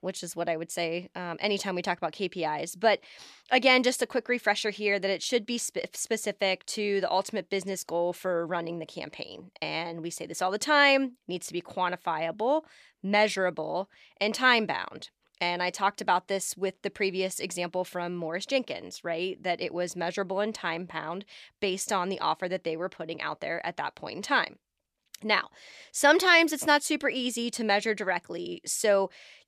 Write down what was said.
which is what I would say um, anytime we talk about KPIs. But again, just a quick refresher here that it should be sp- specific to the ultimate business goal for running the campaign. And we say this all the time needs to be quantifiable, measurable, and time bound. And I talked about this with the previous example from Morris Jenkins, right? That it was measurable and time bound based on the offer that they were putting out there at that point in time. Now, sometimes it's not super easy to measure directly. So